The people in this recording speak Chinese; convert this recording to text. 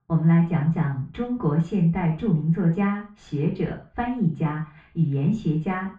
我们来讲讲中国现代著名作家、学者、翻译家、语言学家